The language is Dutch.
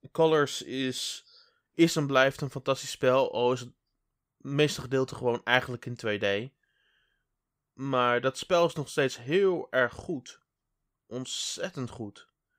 Colors is, is en blijft een fantastisch spel, al is het meeste gedeelte gewoon eigenlijk in 2D. Maar dat spel is nog steeds heel erg goed. Ontzettend goed.